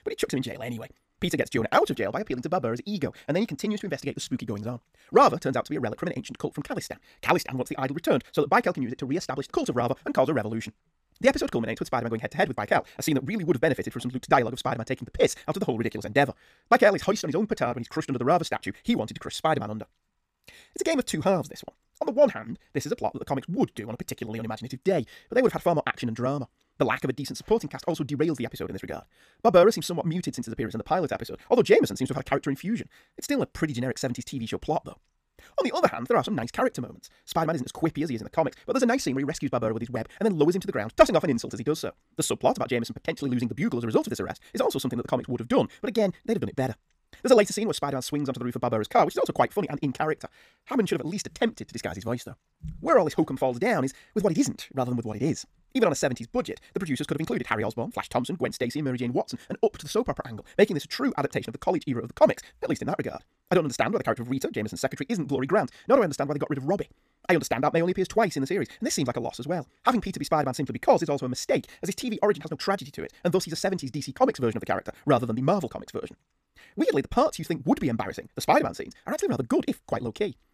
but he chucks him in jail anyway. Peter gets Jonah out of jail by appealing to Barbara's ego, and then he continues to investigate the spooky goings on rava turns out to be a relic from an ancient cult from kalistan. kalistan wants the idol returned so that baikel can use it to re-establish the cult of rava and cause a revolution. the episode culminates with spider-man going head-to-head with baikel, a scene that really would have benefited from some looped dialogue of spider-man taking the piss out of the whole ridiculous endeavour. baikel is hoist on his own petard when he's crushed under the rava statue he wanted to crush spider-man under. it's a game of two halves this one. On the one hand, this is a plot that the comics would do on a particularly unimaginative day, but they would have had far more action and drama. The lack of a decent supporting cast also derails the episode in this regard. Barbera seems somewhat muted since his appearance in the pilot episode, although Jameson seems to have had a character infusion. It's still a pretty generic 70s TV show plot, though. On the other hand, there are some nice character moments. Spider Man isn't as quippy as he is in the comics, but there's a nice scene where he rescues Barbara with his web and then lowers him to the ground, tossing off an insult as he does so. The subplot about Jameson potentially losing the bugle as a result of this arrest is also something that the comics would have done, but again, they'd have done it better. There's a later scene where Spider Man swings onto the roof of Barbara's car, which is also quite funny and in character. Hammond should have at least attempted to disguise his voice, though. Where all this hokum falls down is with what it isn't rather than with what it is even on a 70s budget the producers could have included harry osborne flash thompson gwen stacy and Murray jane watson and up to the soap opera angle making this a true adaptation of the college era of the comics at least in that regard i don't understand why the character of rita jameson's secretary isn't glory grant nor do i understand why they got rid of robbie i understand that may only appears twice in the series and this seems like a loss as well Having Peter be Spider-Man simply because is also a mistake, as his TV origin has no tragedy to it, and thus he's a 70s DC Comics version of the character, rather than the Marvel Comics version. Weirdly, the parts you think would be embarrassing, the Spider-Man scenes, are actually rather good, if quite low-key.